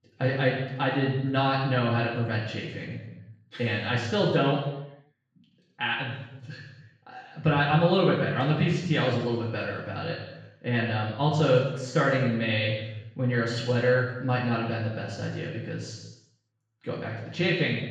I I did not know how to prevent chafing, and I still don't. Add, but I, I'm a little bit better on the PCT. I was a little bit better about it, and um, also starting in May, when you're a sweater might not have been the best idea because going back to the chafing,